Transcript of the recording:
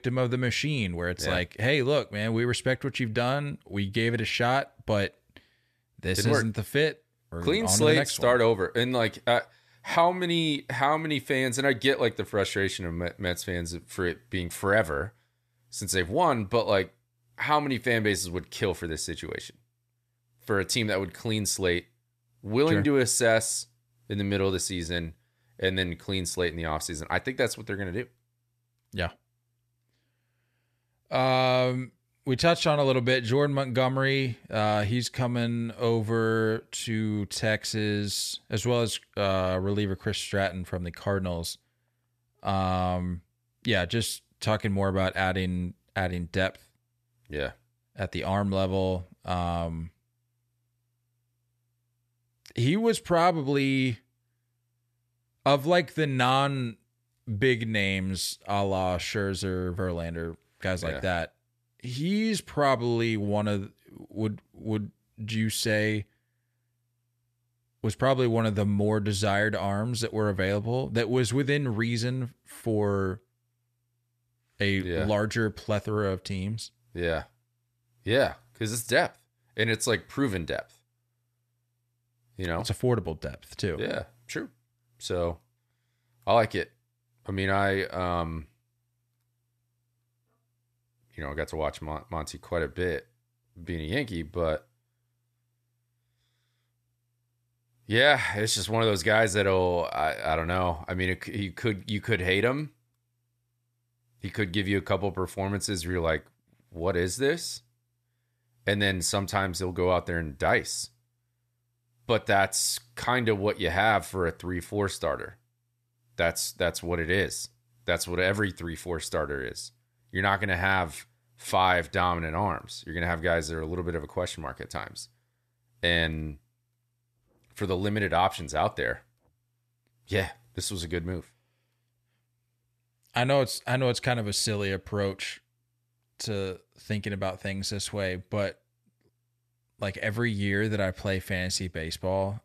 of the machine. Where it's yeah. like, hey, look, man, we respect what you've done. We gave it a shot, but this isn't work. the fit. We're clean slate, start one. over. And like, uh, how many how many fans? And I get like the frustration of Mets fans for it being forever since they've won. But like, how many fan bases would kill for this situation? For a team that would clean slate, willing sure. to assess. In the middle of the season and then clean slate in the offseason. I think that's what they're gonna do. Yeah. Um, we touched on a little bit. Jordan Montgomery, uh, he's coming over to Texas, as well as uh, reliever Chris Stratton from the Cardinals. Um, yeah, just talking more about adding adding depth. Yeah. At the arm level. Um he was probably of like the non big names a la scherzer verlander guys like yeah. that he's probably one of would would you say was probably one of the more desired arms that were available that was within reason for a yeah. larger plethora of teams yeah yeah because it's depth and it's like proven depth you know it's affordable depth too. Yeah, true. So I like it. I mean, I um, you know, I got to watch Mon- Monty quite a bit being a Yankee, but yeah, it's just one of those guys that'll I, I don't know. I mean, it, you could you could hate him. He could give you a couple performances where you're like, "What is this?" And then sometimes he'll go out there and dice but that's kind of what you have for a 3-4 starter. That's that's what it is. That's what every 3-4 starter is. You're not going to have five dominant arms. You're going to have guys that are a little bit of a question mark at times. And for the limited options out there, yeah, this was a good move. I know it's I know it's kind of a silly approach to thinking about things this way, but like every year that i play fantasy baseball